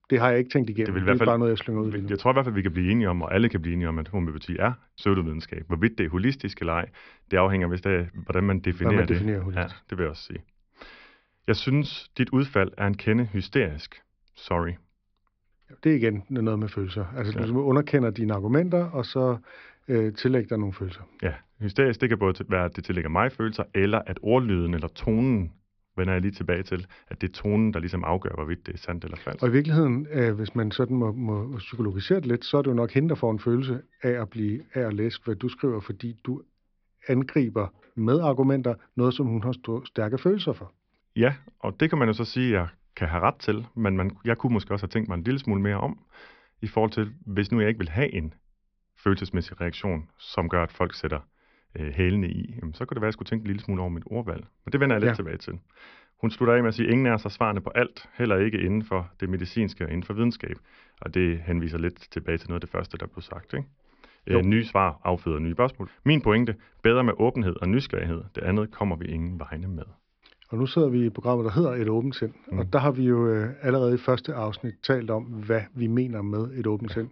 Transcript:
Det har jeg ikke tænkt igennem. Det, vil i det er i hvert fald, bare noget, jeg slynger ud Jeg tror i hvert fald, vi kan blive enige om, og alle kan blive enige om, at homoeopati er søvnudvidenskab. Hvorvidt det er holistisk eller ej, det afhænger, det er, hvordan man definerer det. Hvordan man det. definerer holistisk. Ja, det vil jeg også sige. Jeg synes, dit udfald er en kende hysterisk. Sorry. Ja, det er igen noget med følelser. Altså ja. Du underkender dine argumenter, og så øh, tillægger du nogle følelser. Ja, hysterisk det kan både være, at det tillægger mig følelser, eller at ordlyden eller tonen vender jeg lige tilbage til, at det er tonen, der ligesom afgør, hvorvidt det er sandt eller falsk. Og i virkeligheden, hvis man sådan må, må psykologisere det lidt, så er det jo nok hende, der får en følelse af at blive af at læse, hvad du skriver, fordi du angriber med argumenter noget, som hun har stærke følelser for. Ja, og det kan man jo så sige, at jeg kan have ret til, men man, jeg kunne måske også have tænkt mig en lille smule mere om, i forhold til, hvis nu jeg ikke vil have en følelsesmæssig reaktion, som gør, at folk sætter... Hælene i, så kan det være, at jeg skulle tænke en lille smule over mit ordvalg. Men det vender jeg ja. lidt tilbage til. Hun slutter af med at sige, at ingen er så svarende på alt, heller ikke inden for det medicinske og inden for videnskab. Og det henviser lidt tilbage til noget af det første, der blev sagt. Ikke? Æ, nye svar afføder nye spørgsmål. Min pointe bedre med åbenhed og nysgerrighed, det andet kommer vi ingen vegne med. Og nu sidder vi i programmet, der hedder Et åbent sind. Mm. Og der har vi jo allerede i første afsnit talt om, hvad vi mener med et åbent sind.